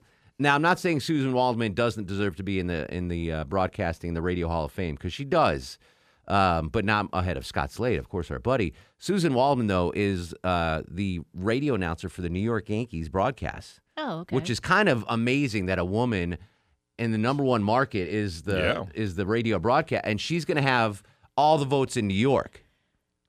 Now I'm not saying Susan Waldman doesn't deserve to be in the in the uh, broadcasting the radio Hall of Fame because she does, um, but not ahead of Scott Slade, of course, our buddy. Susan Waldman, though, is uh, the radio announcer for the New York Yankees broadcast. Oh, okay. which is kind of amazing that a woman in the number one market is the yeah. is the radio broadcast, and she's going to have. All the votes in New York,